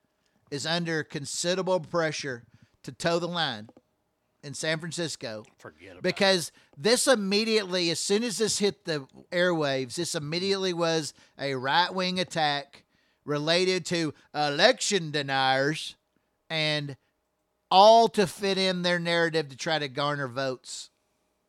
is under considerable pressure to toe the line in san francisco Forget about because it. this immediately as soon as this hit the airwaves this immediately was a right wing attack related to election deniers and all to fit in their narrative to try to garner votes